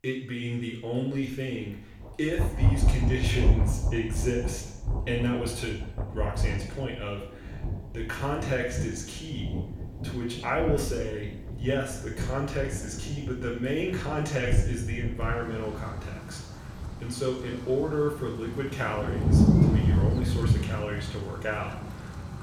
it being the only thing if these conditions exist and that was to Roxanne's point of the context is key to which i will say yes the context is key but the main context is the environmental context and so in order for liquid calories to be your only source of calories to work out